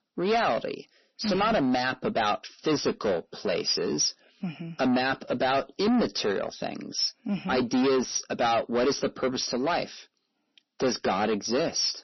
reality. Mm-hmm. So, not a map about physical places, mm-hmm. a map about immaterial things, mm-hmm. ideas about what is the purpose to life? Does God exist?